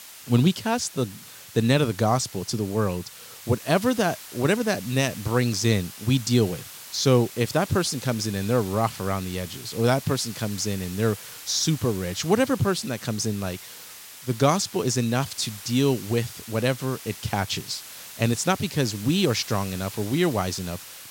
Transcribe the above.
when we cast the the net of the gospel to the world, whatever that whatever that net brings in, we deal with. So if that person comes in and they're rough around the edges, or that person comes in and they're super rich, whatever person that comes in, like. The gospel is enough to deal with whatever it catches, and it's not because we are strong enough or we are wise enough,